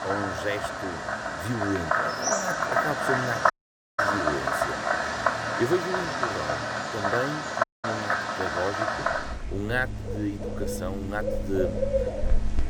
a um gesto violento. É um ato, acaba por ser um ato de violência. Eu vejo o empurrão também como um ato pedagógico, um ato de educação, um ato de